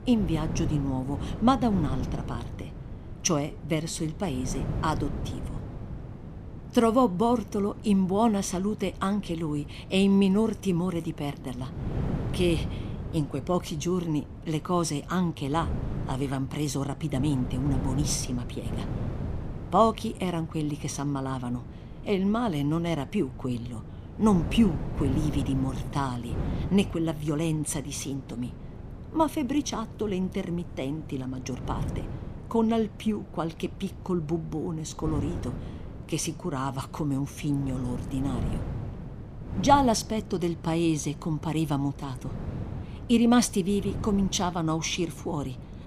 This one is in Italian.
in viaggio di nuovo, ma da un'altra parte, cioè verso il paese adottivo. Trovò Bortolo in buona salute anche lui e in minor timore di perderla, che in quei pochi giorni le cose anche là avevano preso rapidamente una buonissima piega. Pochi erano quelli che s'ammalavano, e il male non era più quello, non più quei lividi mortali, né quella violenza di sintomi, ma febbriciattole intermittenti la maggior parte, con al più qualche piccolo bubbone scolorito, che si curava come un fignolo ordinario. Già l'aspetto del paese compariva mutato. I rimasti vivi cominciavano a uscir fuori,